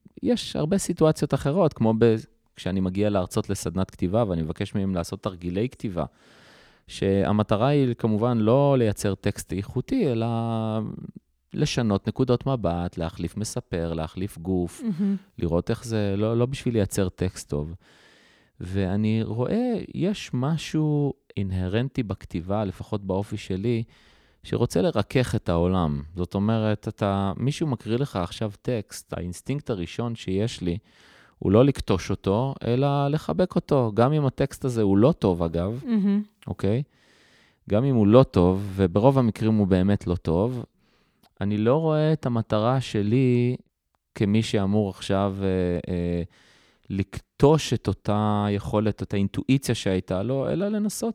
יש הרבה סיטואציות אחרות, כמו ב... כשאני מגיע להרצות לסדנת כתיבה ואני מבקש מהם לעשות תרגילי כתיבה, שהמטרה היא כמובן לא לייצר טקסט איכותי, אלא... לשנות נקודות מבט, להחליף מספר, להחליף גוף, mm-hmm. לראות איך זה, לא, לא בשביל לייצר טקסט טוב. ואני רואה, יש משהו אינהרנטי בכתיבה, לפחות באופי שלי, שרוצה לרכך את העולם. זאת אומרת, אתה, מישהו מקריא לך עכשיו טקסט, האינסטינקט הראשון שיש לי הוא לא לכתוש אותו, אלא לחבק אותו. גם אם הטקסט הזה הוא לא טוב, אגב, mm-hmm. אוקיי? גם אם הוא לא טוב, וברוב המקרים הוא באמת לא טוב, אני לא רואה את המטרה שלי כמי שאמור עכשיו אה, אה, לכתוש את אותה יכולת, את האינטואיציה שהייתה לו, אלא